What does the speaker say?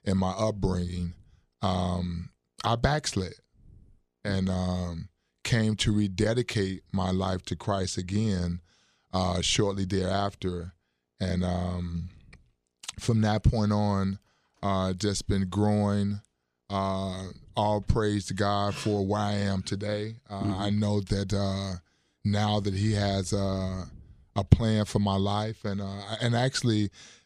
in my upbringing, um I backslid and um came to rededicate my life to Christ again uh shortly thereafter and um from that point on uh just been growing uh all praise to God for where I am today. Uh, mm-hmm. I know that uh now that He has uh a plan for my life and uh and actually